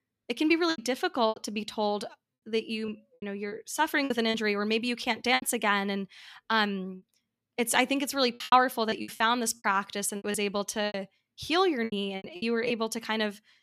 it can be really difficult to be told that you, you know, you're suffering with an injury or maybe you can't dance again. And um, it's, I think it's really powerful that you found this practice and it was able to heal your knee, and you were able to kind of